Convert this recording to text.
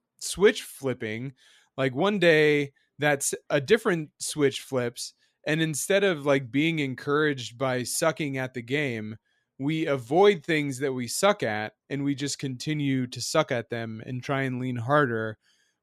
switch flipping, like one day that's a different switch flips, and instead of like being encouraged by sucking at the game, we avoid things that we suck at, and we just continue to suck at them and try and lean harder